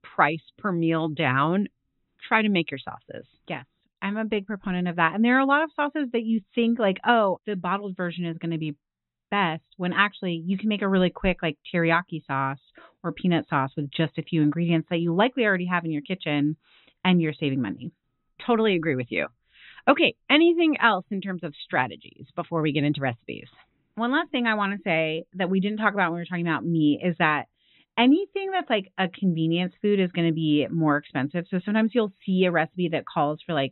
price per meal down, try to make your sauces. Yes, I'm a big proponent of that. And there are a lot of sauces that you think, like, oh, the bottled version is going to be best when actually you can make a really quick, like, teriyaki sauce or peanut sauce with just a few ingredients that you likely already have in your kitchen and you're saving money. Totally agree with you. Okay anything else in terms of strategies before we get into recipes one last thing i want to say that we didn't talk about when we were talking about meat is that anything that's like a convenience food is going to be more expensive so sometimes you'll see a recipe that calls for